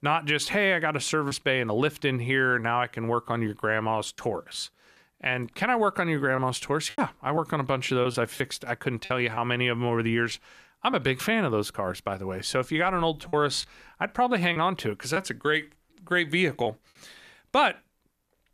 not just, hey, I got a service bay and a lift in here, now I can work on your grandma's Taurus. And can I work on your grandma's Taurus? Yeah, I work on a bunch of those. I fixed, I couldn't tell you how many of them over the years. I'm a big fan of those cars, by the way. So if you got an old Taurus, I'd probably hang on to it because that's a great, great vehicle. But